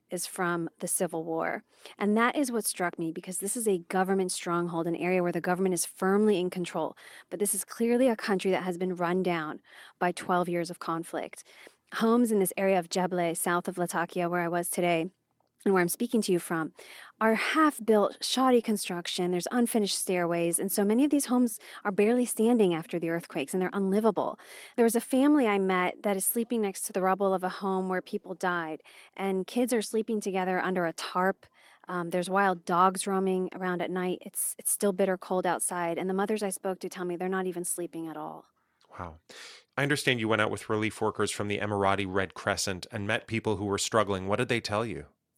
is from the civil war. And that is what struck me because this is a government stronghold, an area where the government is firmly in control. But this is clearly a country that has been run down by 12 years of conflict. Homes in this area of Jeble, south of Latakia, where I was today. And where i'm speaking to you from are half built shoddy construction there's unfinished stairways and so many of these homes are barely standing after the earthquakes and they're unlivable there was a family i met that is sleeping next to the rubble of a home where people died and kids are sleeping together under a tarp um, there's wild dogs roaming around at night it's, it's still bitter cold outside and the mothers i spoke to tell me they're not even sleeping at all wow i understand you went out with relief workers from the emirati red crescent and met people who were struggling what did they tell you